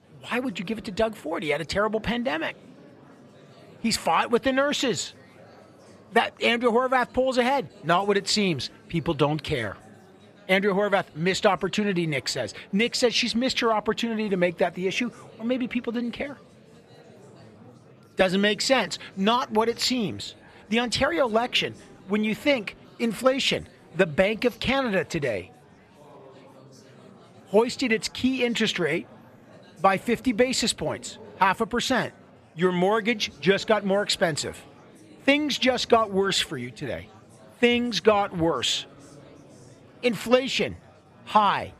why would you give it to Doug Ford? He had a terrible pandemic. He's fought with the nurses. That Andrew Horvath pulls ahead. Not what it seems. People don't care. Andrew Horvath missed opportunity, Nick says. Nick says she's missed her opportunity to make that the issue. Or maybe people didn't care. Doesn't make sense. Not what it seems. The Ontario election, when you think inflation, the Bank of Canada today hoisted its key interest rate by 50 basis points, half a percent. Your mortgage just got more expensive. Things just got worse for you today. Things got worse. Inflation high,